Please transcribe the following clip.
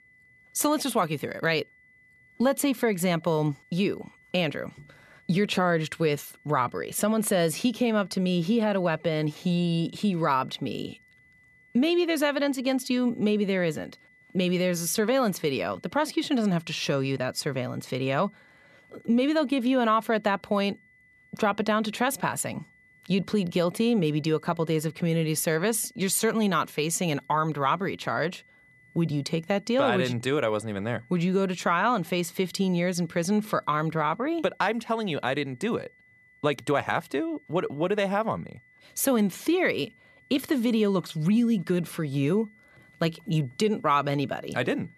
so let's just walk you through it, right? Let's say for example, you, Andrew, you're charged with robbery. Someone says, "He came up to me, he had a weapon, he he robbed me." Maybe there's evidence against you, maybe there isn't. Maybe there's a surveillance video. The prosecution doesn't have to show you that surveillance video. Maybe they'll give you an offer at that point, drop it down to trespassing. You'd plead guilty, maybe do a couple days of community service. You're certainly not facing an armed robbery charge. Would you take that deal? But I didn't you, do it. I wasn't even there. Would you go to trial and face 15 years in prison for armed robbery? But I'm telling you, I didn't do it. Like, do I have to? What, what do they have on me? So, in theory, if the video looks really good for you, like you didn't rob anybody, I didn't.